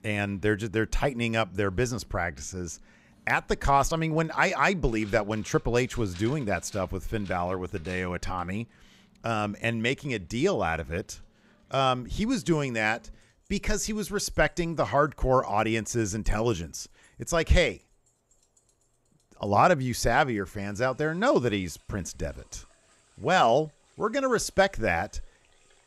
and they're, just, they're tightening up their business practices at the cost. I mean, when I, I believe that when Triple H was doing that stuff with Finn Balor with the Dayo Itami um, and making a deal out of it, um, he was doing that because he was respecting the hardcore audience's intelligence. It's like, hey. A lot of you savvier fans out there know that he's Prince Devitt. Well, we're going to respect that,